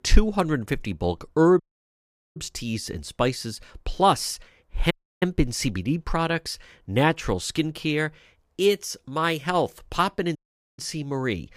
250 bulk herbs, teas, and spices, plus hemp and CBD products, natural skincare. It's my health. Pop in and see Marie,